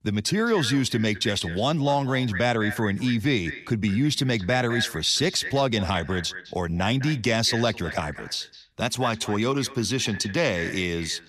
The materials used to make just one long range battery for an EV could be used to make batteries for six plug in hybrids or 90 gas electric hybrids. That's why Toyota's position today is